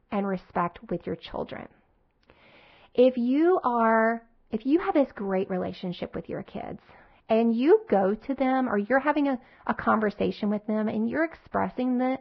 and respect with your children. If you are if you have this great relationship with your kids, and you go to them or you're having a, a conversation with them and you're expressing that